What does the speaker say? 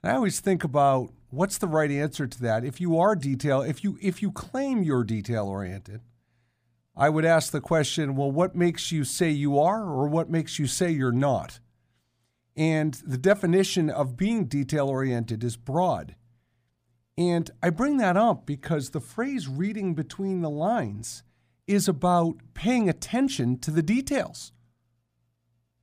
I always think about what's the right answer to that. If you are detail, if you if you claim you're detail oriented. I would ask the question, well, what makes you say you are or what makes you say you're not? And the definition of being detail oriented is broad. And I bring that up because the phrase reading between the lines is about paying attention to the details,